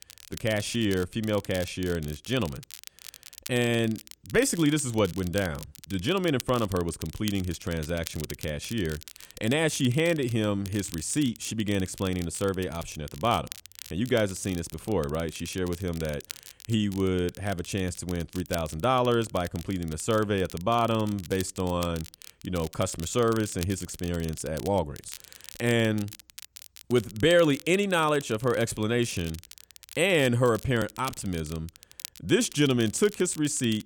the cashier female cashier and this gentleman and basically this is what went down the gentleman in front of her was completing his transaction with the cashier, and as she handed him his receipt, she began explaining the survey option at the bottom. And you guys have seen this before, right? She shared with him that he would have a chance to win $3000 by completing the survey at the bottom based on, you know, customer service and his experience at Walgreens. And with barely any knowledge of her explanation and her apparent optimism, this gentleman took his receipt